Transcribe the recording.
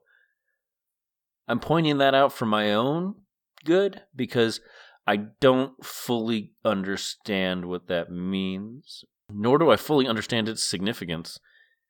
i'm pointing that out for my own good because i don't fully understand what that means nor do i fully understand its significance